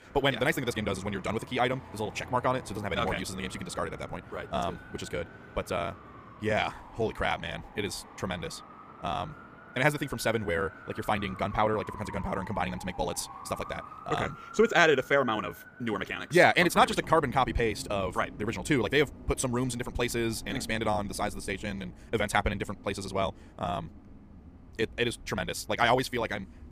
but when yeah. the nice thing that this game does is when you're done with a key item there's a little check mark on it so it doesn't have any okay. more uses in the game so you can discard it at that point right that's um good which is good but uh, yeah holy crap man it is tremendous um, and it has the thing from seven where like you're finding gunpowder like different kinds of gunpowder and combining them to make bullets stuff like that um, okay. so it's added a fair amount of newer mechanics yeah and from, it's from not just original. a carbon copy paste of right. the original two like they have put some rooms in different places and mm. expanded on the size of the station and Events happen in different places as well. Um, it it is tremendous. Like I always feel like I'm,